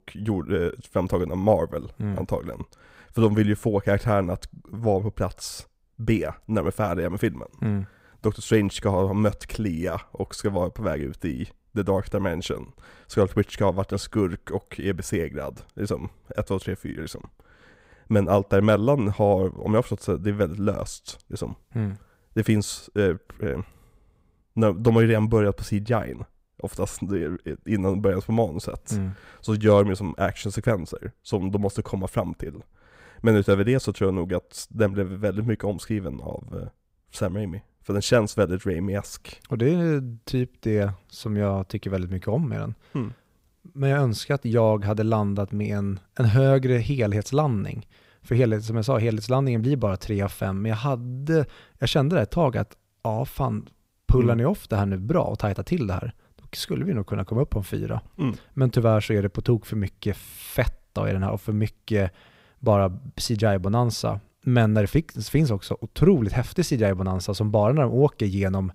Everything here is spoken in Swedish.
framtagen av Marvel mm. antagligen. För de vill ju få karaktärerna att vara på plats B när de är färdiga med filmen. Mm. Dr. Strange ska ha mött Clea och ska vara på väg ut i The Dark Dimension. Scarlet Witch ska ha varit en skurk och är besegrad. Liksom, 1, 2, 3, 4 liksom. Men allt däremellan har, om jag har förstått det det är väldigt löst. Liksom. Mm. Det finns, eh, de har ju redan börjat på Jane oftast innan de börjar på manuset, mm. så gör de ju som liksom actionsekvenser som de måste komma fram till. Men utöver det så tror jag nog att den blev väldigt mycket omskriven av Sam Raimi. För den känns väldigt Raimiesk. Och det är typ det som jag tycker väldigt mycket om med den. Mm. Men jag önskar att jag hade landat med en, en högre helhetslandning. För helhet, som jag sa, helhetslandningen blir bara 3 av 5 Men jag, hade, jag kände det ett tag att ja, fan, pullar mm. ni off det här nu bra och tajta till det här? skulle vi nog kunna komma upp på fyra. Mm. Men tyvärr så är det på tok för mycket fetta i den här och för mycket bara CGI-bonanza. Men när det f- finns också otroligt häftig CGI-bonanza som bara när de åker genom,